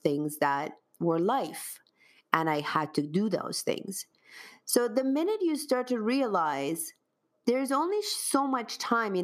things that were life, and I had to do those things. So the minute you start to realize there's only so much time